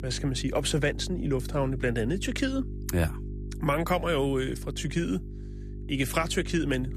hvad skal man sige, observansen i lufthavnet, blandt andet i Tyrkiet. Ja. Mange kommer jo øh, fra Tyrkiet, ikke fra Tyrkiet, men